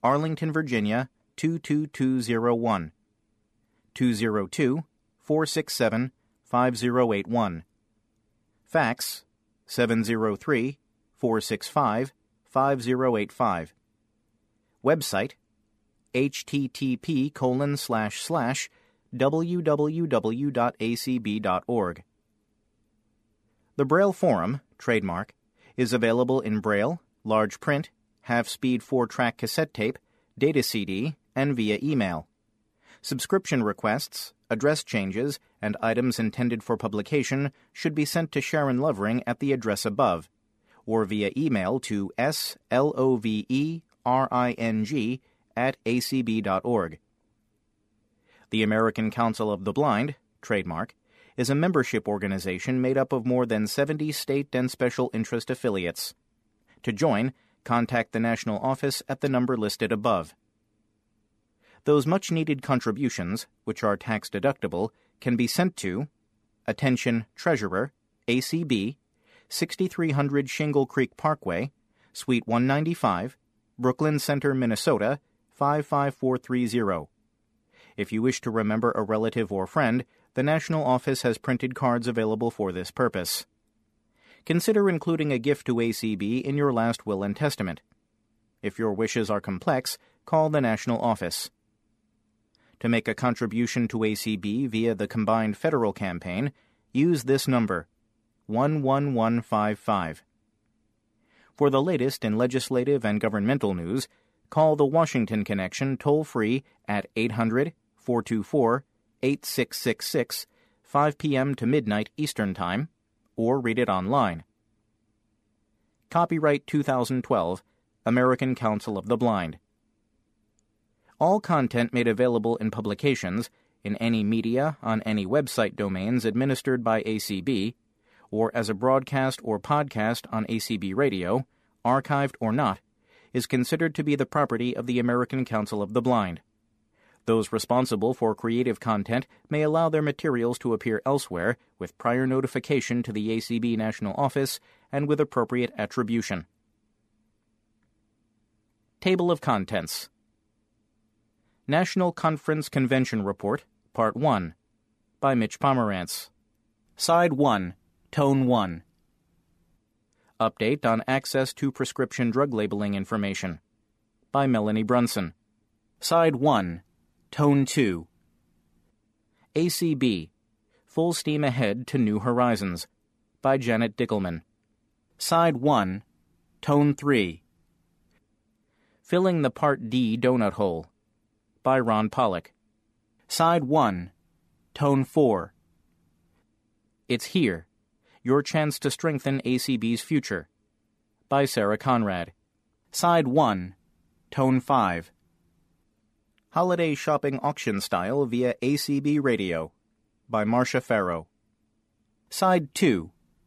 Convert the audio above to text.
Arlington, Virginia 22201. 202-467-5081 Fax 703-465-5085 Website http://www.acb.org The Braille Forum trademark is available in braille, large print, half-speed four-track cassette tape, data CD, and via email. Subscription requests, address changes, and items intended for publication should be sent to Sharon Lovering at the address above, or via email to s l o v e r i n g at acb.org. The American Council of the Blind trademark is a membership organization made up of more than 70 state and special interest affiliates. To join, contact the national office at the number listed above. Those much needed contributions, which are tax deductible, can be sent to Attention Treasurer, ACB, 6300 Shingle Creek Parkway, Suite 195, Brooklyn Center, Minnesota, 55430. If you wish to remember a relative or friend, the National Office has printed cards available for this purpose. Consider including a gift to ACB in your last will and testament. If your wishes are complex, call the National Office. To make a contribution to ACB via the combined federal campaign, use this number 11155. For the latest in legislative and governmental news, call the Washington Connection toll free at 800 424 8666, 5 p.m. to midnight Eastern Time, or read it online. Copyright 2012, American Council of the Blind. All content made available in publications, in any media, on any website domains administered by ACB, or as a broadcast or podcast on ACB radio, archived or not, is considered to be the property of the American Council of the Blind. Those responsible for creative content may allow their materials to appear elsewhere with prior notification to the ACB National Office and with appropriate attribution. Table of Contents National Conference Convention Report, Part 1, by Mitch Pomerantz. Side 1, Tone 1. Update on Access to Prescription Drug Labeling Information, by Melanie Brunson. Side 1, Tone 2. ACB, Full Steam Ahead to New Horizons, by Janet Dickelman. Side 1, Tone 3. Filling the Part D Donut Hole, by Ron Pollock, Side 1. Tone 4. It's Here. Your Chance to Strengthen ACB's Future. By Sarah Conrad. Side 1. Tone 5. Holiday Shopping Auction Style via ACB Radio. By Marsha Farrow. Side 2.